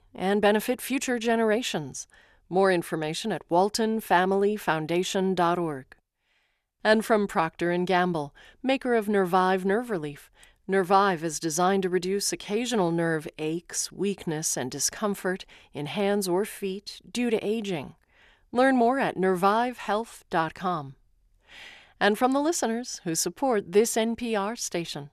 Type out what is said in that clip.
and benefit future generations more information at waltonfamilyfoundation.org and from procter and gamble maker of nervive nerve relief nervive is designed to reduce occasional nerve aches weakness and discomfort in hands or feet due to aging learn more at nervivehealth.com and from the listeners who support this npr station